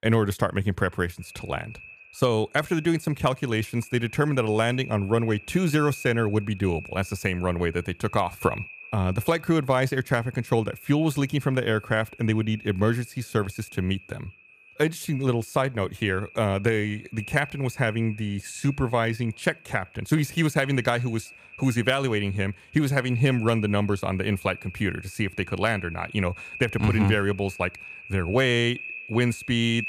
in order to start making preparations to land. So after they're doing some calculations, they determined that a landing on runway 20 center would be doable. That's the same runway that they took off from. Uh, the flight crew advised air traffic control that fuel was leaking from the aircraft and they would need emergency services to meet them. A interesting little side note here uh, they, the captain was having the supervising check captain. So he's, he was having the guy who was who was evaluating him. He was having him run the numbers on the in-flight computer to see if they could land or not. you know they have to put mm-hmm. in variables like their weight, wind speed,